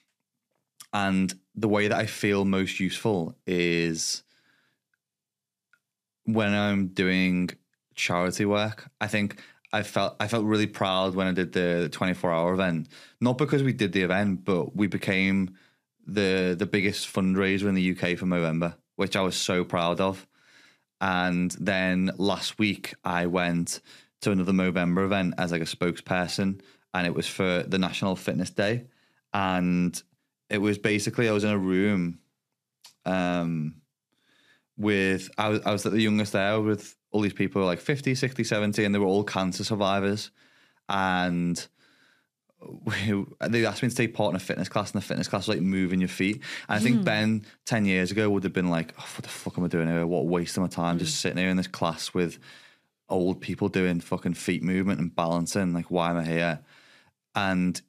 and the way that I feel most useful is when I'm doing charity work. I think I felt I felt really proud when I did the 24 hour event, not because we did the event, but we became the the biggest fundraiser in the UK for November, which I was so proud of. And then last week I went to another November event as like a spokesperson and it was for the national fitness day and it was basically I was in a room um with I was, I was at the youngest there with all these people who were like 50 60 70 and they were all cancer survivors and we, they asked me to take part in a fitness class and the fitness class was like moving your feet and mm. I think Ben 10 years ago would have been like oh, what the fuck am I doing here what waste of my time mm. just sitting here in this class with old people doing fucking feet movement and balancing like why am i here and